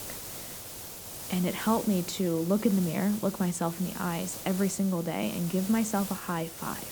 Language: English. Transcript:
And it helped me to look in the mirror, look myself in the eyes every single day, and give myself a high